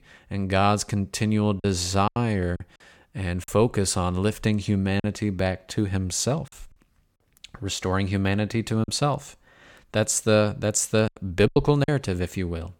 and God's continual desire and focus on lifting humanity back to Himself, restoring humanity to Himself. That's the, that's the biblical narrative, if you will.